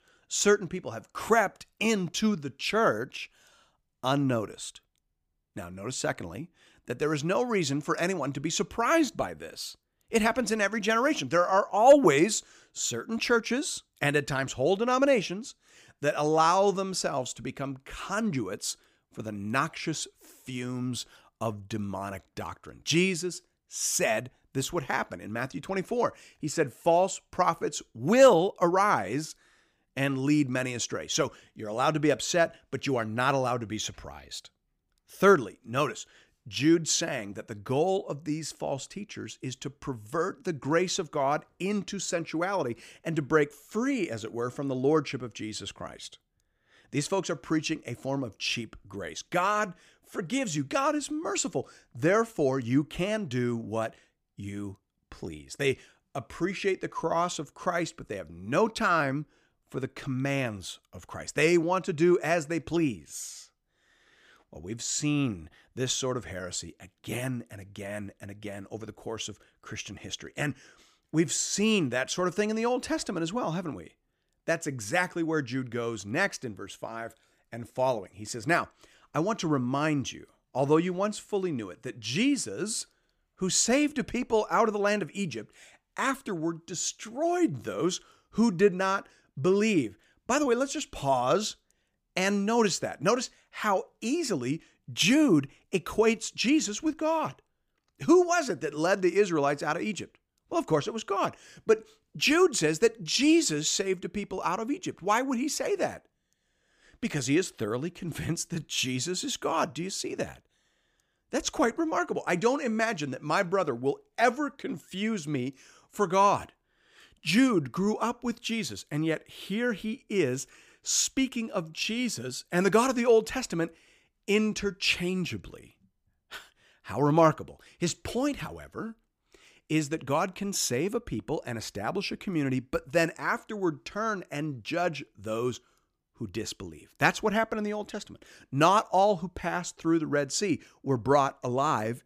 Certain people have crept into the church unnoticed. Now, notice, secondly, that there is no reason for anyone to be surprised by this. It happens in every generation. There are always certain churches, and at times whole denominations, that allow themselves to become conduits for the noxious fumes of demonic doctrine. Jesus said this would happen in Matthew 24. He said, False prophets will arise and lead many astray. So you're allowed to be upset, but you are not allowed to be surprised. Thirdly, notice, jude saying that the goal of these false teachers is to pervert the grace of god into sensuality and to break free as it were from the lordship of jesus christ these folks are preaching a form of cheap grace god forgives you god is merciful therefore you can do what you please they appreciate the cross of christ but they have no time for the commands of christ they want to do as they please well, we've seen this sort of heresy again and again and again over the course of Christian history. And we've seen that sort of thing in the Old Testament as well, haven't we? That's exactly where Jude goes next in verse 5 and following. He says, Now, I want to remind you, although you once fully knew it, that Jesus, who saved a people out of the land of Egypt, afterward destroyed those who did not believe. By the way, let's just pause. And notice that. Notice how easily Jude equates Jesus with God. Who was it that led the Israelites out of Egypt? Well, of course, it was God. But Jude says that Jesus saved the people out of Egypt. Why would he say that? Because he is thoroughly convinced that Jesus is God. Do you see that? That's quite remarkable. I don't imagine that my brother will ever confuse me for God. Jude grew up with Jesus, and yet here he is. Speaking of Jesus and the God of the Old Testament interchangeably. How remarkable. His point, however, is that God can save a people and establish a community, but then afterward turn and judge those who disbelieve. That's what happened in the Old Testament. Not all who passed through the Red Sea were brought alive